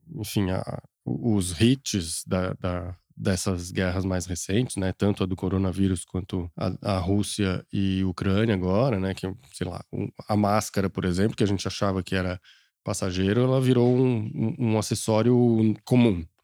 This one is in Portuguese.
enfim, a, os hits da, da, dessas guerras mais recentes, né? tanto a do coronavírus quanto a, a Rússia e Ucrânia, agora, né? que, sei lá, a máscara, por exemplo, que a gente achava que era passageiro, ela virou um, um, um acessório comum.